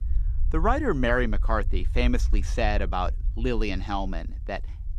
The writer Mary McCarthy famously said about Lillian Hellman that